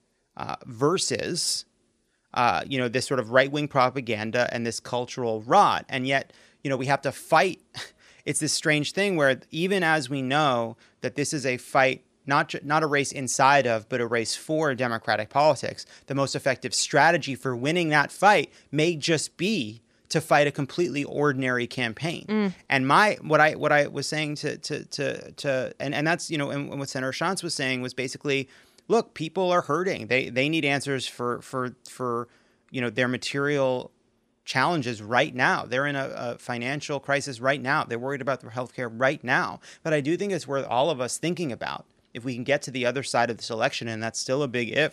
Uh, versus, uh, you know, this sort of right-wing propaganda and this cultural rot, and yet, you know, we have to fight. it's this strange thing where, even as we know that this is a fight—not ju- not a race inside of, but a race for democratic politics—the most effective strategy for winning that fight may just be to fight a completely ordinary campaign. Mm. And my, what I, what I was saying to, to, to, to, and, and that's you know, and, and what Senator Schatz was saying was basically. Look, people are hurting. They they need answers for, for for you know their material challenges right now. They're in a, a financial crisis right now. They're worried about their health care right now. But I do think it's worth all of us thinking about if we can get to the other side of this election. And that's still a big